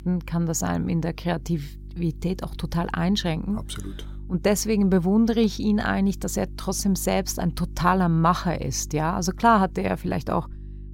kann das einem in der Kreativität auch total einschränken. Absolut. Und deswegen bewundere ich ihn eigentlich, dass er trotzdem selbst ein totaler Macher ist, ja. Also klar hatte er vielleicht auch